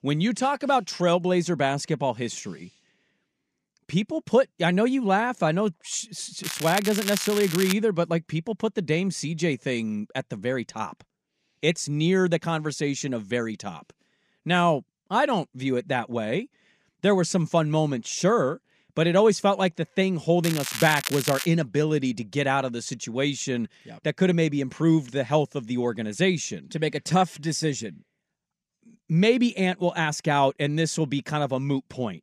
when you talk about trailblazer basketball history, people put, I know you laugh, I know sh- sh- swag doesn't necessarily agree either, but like people put the Dame CJ thing at the very top. It's near the conversation of very top. Now, I don't view it that way. There were some fun moments, sure, but it always felt like the thing holding us back was our inability to get out of the situation yep. that could have maybe improved the health of the organization to make a tough decision. Maybe Ant will ask out and this will be kind of a moot point.